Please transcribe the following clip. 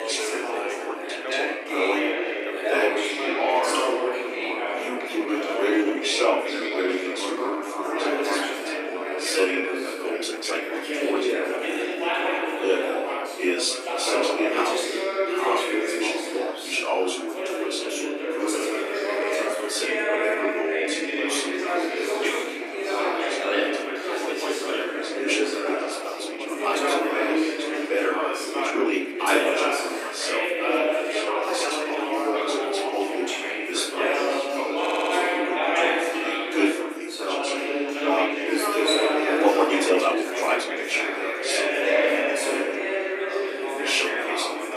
extremely important to do, knowing that you are you can be greater than yourself and there are greater things to work towards and that just means setting a goal setting a site and working towards it even if you think you're pretty good is essentially how how i feel things should be going you should always be working towards some sort of improvement and setting whatever goal to do some improvement or tweaking every year is great I don't like to do the resolutions because it's not so much about, I'm so bad and just do better. It's really, I want to improve myself and be better. So this is what I'm going to focus on. So hopefully this plan is wor- good work for you. Good for you. I should say. Um, what more details i will try to make sure there is something in the uh, in the show notes a link